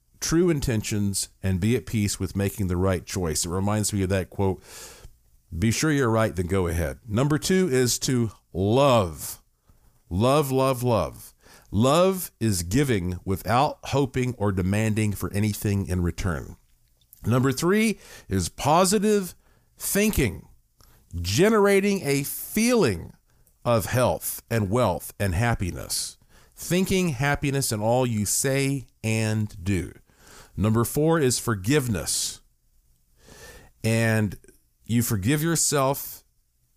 true intentions and be at peace with making the right choice. It reminds me of that quote. Be sure you're right, then go ahead. Number two is to love. Love, love, love. Love is giving without hoping or demanding for anything in return. Number three is positive thinking, generating a feeling of health and wealth and happiness. Thinking happiness and all you say and do. Number four is forgiveness. And you forgive yourself